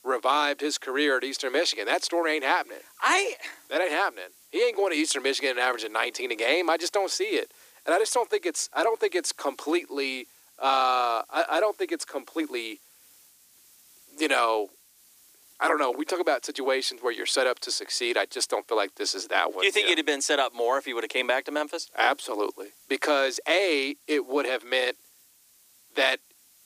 Revived his career at Eastern Michigan. That story ain't happening. I that ain't happening. He ain't going to Eastern Michigan and averaging 19 a game. I just don't see it, and I just don't think it's. I don't think it's completely. uh I, I don't think it's completely. You know, I don't know. We talk about situations where you're set up to succeed. I just don't feel like this is that one. Do you think he'd you know? have been set up more if he would have came back to Memphis? Absolutely, because a it would have meant that